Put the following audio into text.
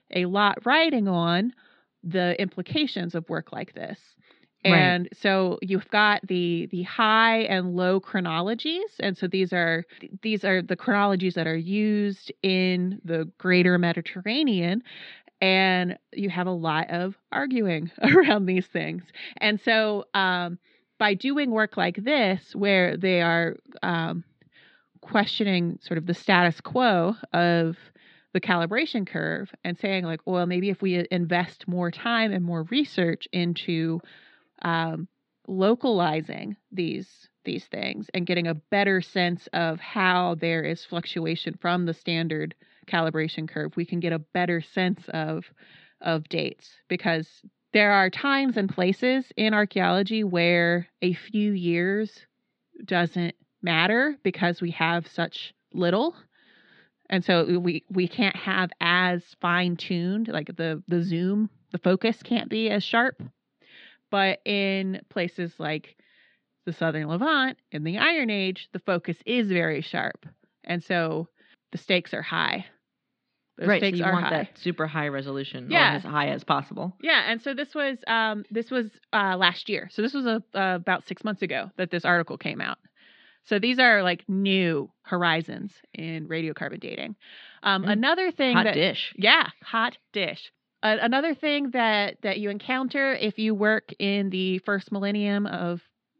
a lot writing on the implications of work like this. And right. so you've got the the high and low chronologies. and so these are these are the chronologies that are used in the greater Mediterranean, and you have a lot of arguing around these things. And so um, by doing work like this, where they are, um, questioning sort of the status quo of the calibration curve and saying like well maybe if we invest more time and more research into um, localizing these these things and getting a better sense of how there is fluctuation from the standard calibration curve we can get a better sense of of dates because there are times and places in archaeology where a few years doesn't Matter because we have such little, and so we we can't have as fine tuned like the the zoom the focus can't be as sharp. But in places like the Southern Levant in the Iron Age, the focus is very sharp, and so the stakes are high. Those right, so you want high. that super high resolution, yeah, or as high as possible. Yeah, and so this was um this was uh last year, so this was uh, about six months ago that this article came out. So these are like new horizons in radiocarbon dating. Um, another thing, hot that, dish, yeah, hot dish. Uh, another thing that that you encounter if you work in the first millennium of